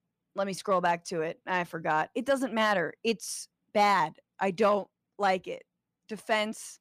let me scroll back to it. I forgot. It doesn't matter. It's bad. I don't like it. Defense.